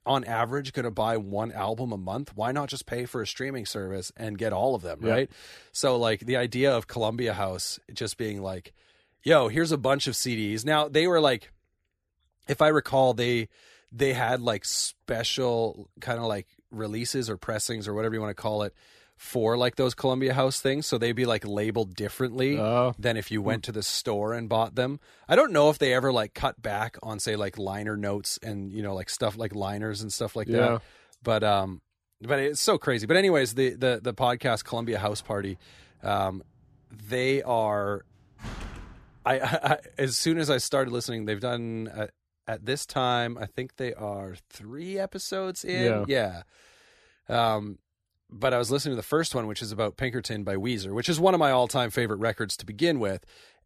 on average gonna buy one album a month, why not just pay for a streaming service and get all of them, yep. right? So, like, the idea of Columbia House just being like, "Yo, here's a bunch of CDs." Now, they were like, if I recall, they they had like special kind of like releases or pressings or whatever you want to call it for like those Columbia House things so they'd be like labeled differently uh, than if you went mm-hmm. to the store and bought them. I don't know if they ever like cut back on say like liner notes and you know like stuff like liners and stuff like yeah. that. But um but it's so crazy. But anyways, the the the podcast Columbia House Party um they are I, I as soon as I started listening, they've done uh, at this time, I think they are 3 episodes in. Yeah. yeah. Um but I was listening to the first one, which is about Pinkerton by Weezer, which is one of my all time favorite records to begin with.